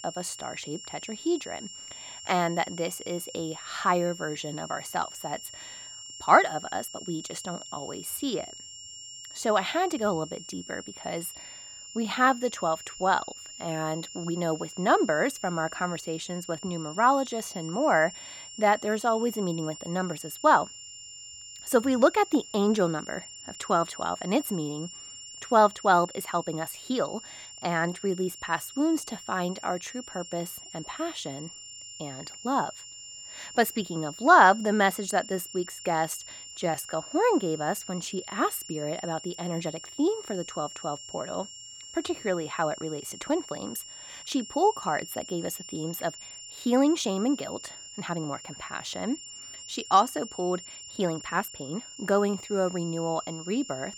of a star-shaped tetrahedron and that this is a higher version of ourselves that's part of us but we just don't always see it so I had to go a little bit deeper because we have the 1212 and we know with numbers from our conversations with numerologists and more that there's always a meaning with the numbers as well. So if we look at the angel number of 1212 and its meaning, 1212 is helping us heal and release past wounds to find our true purpose and passion and love. But speaking of love, the message that this week's guest Jessica Horn gave us when she asked Spirit about the energetic theme for the 1212 portal, particularly how it relates to Twin Flames, she pulled cards that gave us the themes of healing shame and guilt and having more compassion. She also pulled healing past pain, going through a renewal and